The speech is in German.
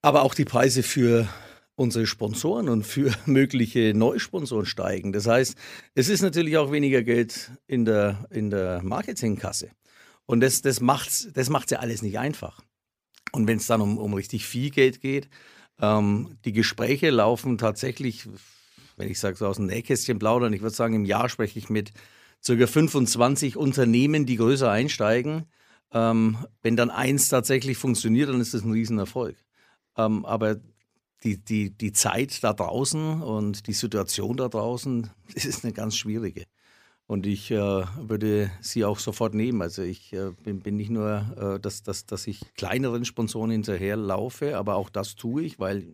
Aber auch die Preise für unsere Sponsoren und für mögliche Neusponsoren steigen. Das heißt, es ist natürlich auch weniger Geld in der, in der Marketingkasse. Und das, das macht es das macht's ja alles nicht einfach. Und wenn es dann um, um richtig viel Geld geht, ähm, die Gespräche laufen tatsächlich, wenn ich sage, so aus dem Nähkästchen plaudern. Ich würde sagen, im Jahr spreche ich mit ca. 25 Unternehmen, die größer einsteigen. Ähm, wenn dann eins tatsächlich funktioniert, dann ist das ein Riesenerfolg. Um, aber die, die, die Zeit da draußen und die Situation da draußen, das ist eine ganz schwierige. Und ich äh, würde sie auch sofort nehmen. Also, ich äh, bin, bin nicht nur, äh, dass, dass, dass ich kleineren Sponsoren hinterherlaufe, aber auch das tue ich, weil,